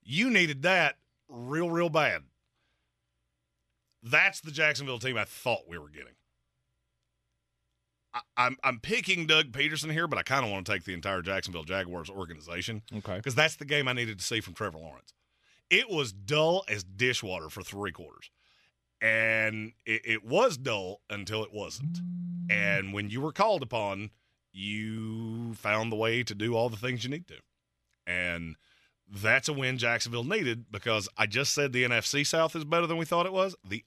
you needed that real real bad that's the Jacksonville team I thought we were getting. I, I'm I'm picking Doug Peterson here, but I kind of want to take the entire Jacksonville Jaguars organization, okay? Because that's the game I needed to see from Trevor Lawrence. It was dull as dishwater for three quarters, and it, it was dull until it wasn't. And when you were called upon, you found the way to do all the things you need to, and. That's a win Jacksonville needed because I just said the NFC South is better than we thought it was. The